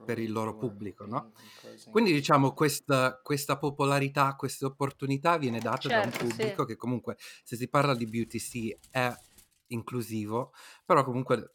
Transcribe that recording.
per il loro pubblico, no? Quindi diciamo questa, questa popolarità, questa opportunità viene data certo, da un sì. pubblico che comunque se si parla di beauty sì, è inclusivo, però comunque